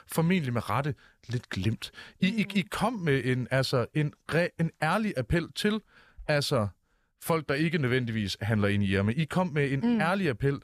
formentlig med rette lidt glemt. I, mm. I, I kom med en, altså, en, re, en ærlig appel til, altså, folk, der ikke nødvendigvis handler ind i jer med. I kom med en mm. ærlig appel